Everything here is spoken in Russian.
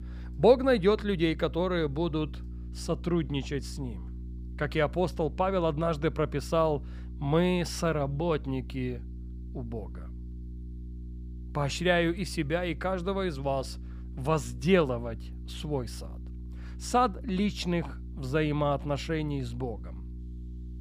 Бог найдет людей, которые будут сотрудничать с Ним. Как и апостол Павел однажды прописал, мы соработники у Бога. Поощряю и себя, и каждого из вас возделывать свой сад. Сад личных взаимоотношений с Богом.